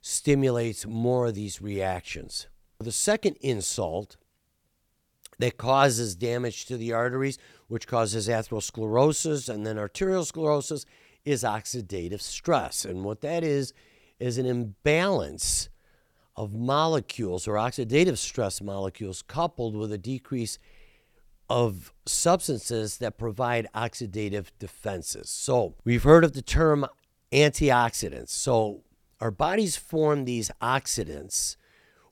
stimulates more of these reactions the second insult that causes damage to the arteries which causes atherosclerosis and then arterial sclerosis is oxidative stress and what that is is an imbalance of molecules or oxidative stress molecules coupled with a decrease of substances that provide oxidative defenses so we've heard of the term antioxidants so our bodies form these oxidants